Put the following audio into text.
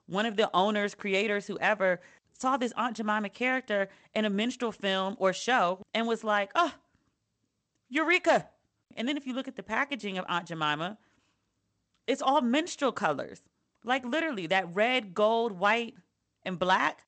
one of the owners creators whoever saw this aunt jemima character in a minstrel film or show and was like oh eureka and then if you look at the packaging of aunt jemima it's all minstrel colors like, literally, that red, gold, white, and black.